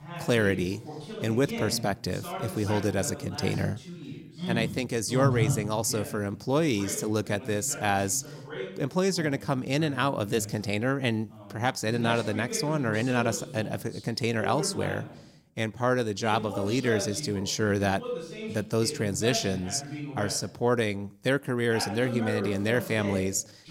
clarity and with perspective if we hold it as a container. And I think, as you're raising, also for employees to look at this as employees are going to come in and out of this container and perhaps in and out of the next one or in and out of a container elsewhere. And part of the job of the leaders is to ensure that. That those transitions are supporting their careers and their humanity and their families,